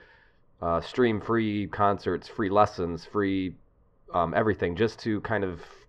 stream free concerts, free lessons, free um, everything just to kind of